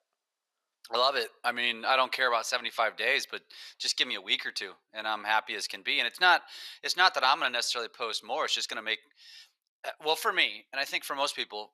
I love it. I mean, I don't care about 75 days, but just give me a week or two and I'm happy as can be and it's not it's not that I'm going to necessarily post more. It's just going to make well for me and I think for most people